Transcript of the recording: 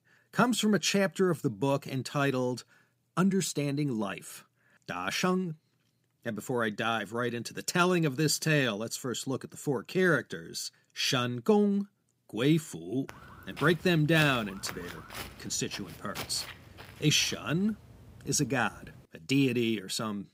Comes from a chapter of the book entitled "Understanding Life." Da Sheng, and before I dive right into the telling of this tale, let's first look at the four characters Shun Gong Gui Fu and break them down into their constituent parts. A Shun is a god, a deity, or some